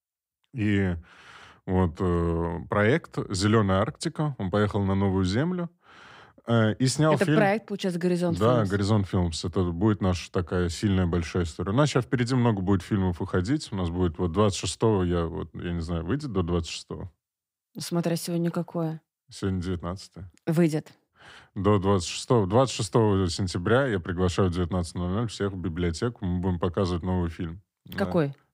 И вот, проект «Зеленая Арктика». Он поехал на Новую Землю э, и снял Это фильм. проект, получается, «Горизонт Филмс». Да, Films. «Горизонт Филмс». Это будет наша такая сильная большая история. У нас сейчас впереди много будет фильмов выходить. У нас будет вот 26-го, я, вот, я не знаю, выйдет до 26-го? Смотря сегодня какое. Сегодня 19 -е. Выйдет. До 26, 26 сентября я приглашаю в 19.00 всех в библиотеку. Мы будем показывать новый фильм. На Какой?